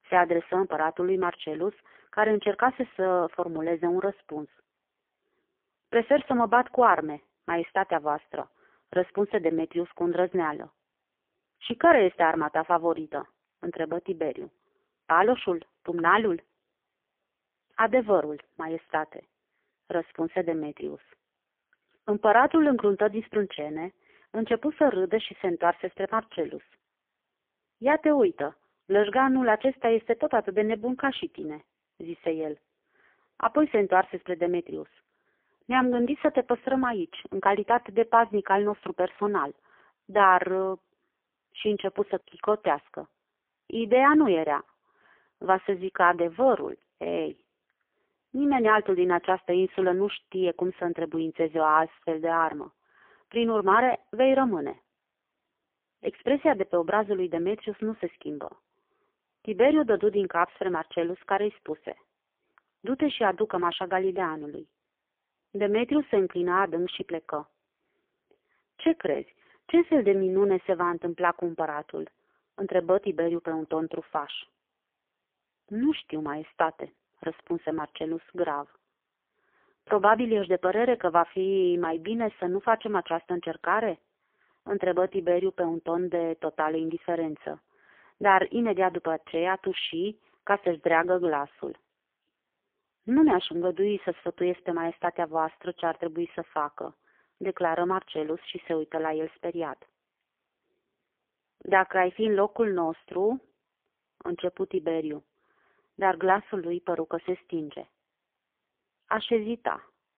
Se adresă împăratului Marcelus, care încercase să formuleze un răspuns. Prefer să mă bat cu arme, maestatea voastră, răspunse Demetrius cu îndrăzneală. Și care este armata favorită? întrebă Tiberiu. Paloșul? Pumnalul? Adevărul, maestate, răspunse Demetrius. Împăratul încruntă din sprâncene, început să râdă și se întoarse spre Marcelus. Ia te uită, lăjganul acesta este tot atât de nebun ca și tine, zise el. Apoi se întoarse spre Demetrius. Ne-am gândit să te păstrăm aici, în calitate de paznic al nostru personal, dar și început să chicotească. Ideea nu era. Va să zică adevărul, ei. Nimeni altul din această insulă nu știe cum să întrebuințeze o astfel de armă. Prin urmare, vei rămâne. Expresia de pe obrazul lui Demetrius nu se schimbă. Tiberiu dădu din cap spre Marcelus care îi spuse Du-te și aducă mașa Galileanului. Demetrius se înclină adânc și plecă. Ce crezi? Ce fel de minune se va întâmpla cu împăratul? Întrebă Tiberiu pe un ton trufaș. Nu știu, maestate, răspunse Marcelus grav. Probabil ești de părere că va fi mai bine să nu facem această încercare? Întrebă Tiberiu pe un ton de totală indiferență, dar imediat după aceea tu și ca să-și dreagă glasul. Nu mi-aș îngădui să sfătuiesc pe maestatea voastră ce ar trebui să facă, declară Marcelus și se uită la el speriat. Dacă ai fi în locul nostru, început Tiberiu, dar glasul lui păru că se stinge. Aș ezita,